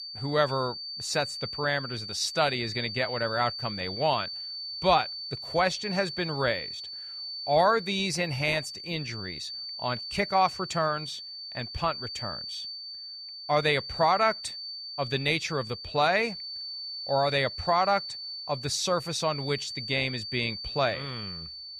whoever sets the parameters of the study is going to get whatever outcome they want but the question has been raised are these enhanced injuries on kickoff returns and punt returns are they a product of the nature of the play or are they a product of the surface on which the game is being played mm.